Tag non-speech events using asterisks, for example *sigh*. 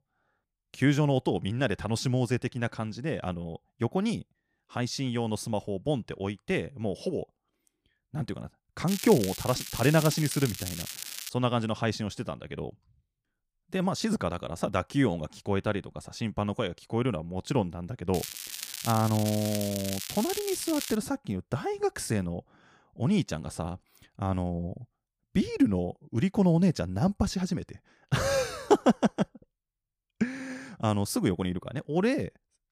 、球場の音をみんなで楽しもうぜ的な感じで、あの横に配信用のスマホをボンって置いて、もうほぼ、なんていうかな、環境音を垂れ流しにするみたいな、そんな感じの配信をしてたんだけど、で、まあ、静かだからさ、打球音が聞こえたりとかさ、審判の声が聞こえるのはもちろんなんだけど、あのー、隣に座ってるさっきの大学生のお兄ちゃんがさ、あのー、ビールの売り子のお姉ちゃんナンパし始めて *laughs* あの。すぐ横にいるからね、俺